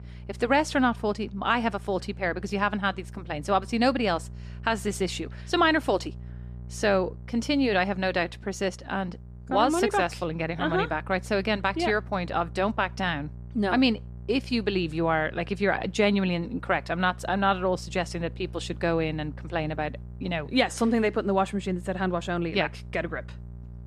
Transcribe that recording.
If the rest are not faulty, I have a faulty pair because you haven't had these complaints. So obviously nobody else has this issue. So mine are faulty." So continued, "I have no doubt to persist and was successful back. in getting her uh-huh. money back, right? So again, back yeah. to your point of don't back down. No, I mean if you believe you are like if you're genuinely incorrect, I'm not. I'm not at all suggesting that people should go in and complain about you know, yes, something they put in the washing machine that said hand wash only. Yeah. Like, get a grip.